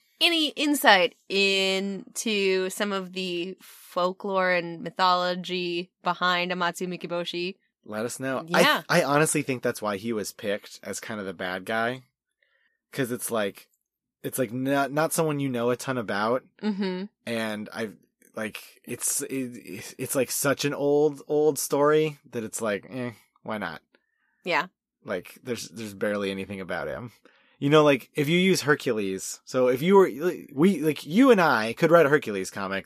Any insight into some of the folklore and mythology behind Amatsu Mikiboshi? Let us know. Yeah, I, th- I honestly think that's why he was picked as kind of the bad guy, because it's like, it's like not, not someone you know a ton about, mm-hmm. and I've like, it's it's it's like such an old old story that it's like, eh, why not? Yeah, like there's there's barely anything about him. You know, like if you use Hercules, so if you were like, we like you and I could write a Hercules comic,